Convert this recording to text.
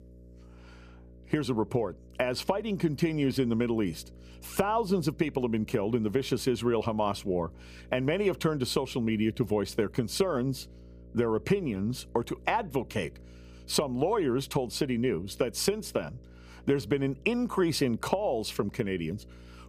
Here's a report. As fighting continues in the Middle East, thousands of people have been killed in the vicious Israel Hamas war, and many have turned to social media to voice their concerns, their opinions, or to advocate. Some lawyers told City News that since then, there's been an increase in calls from Canadians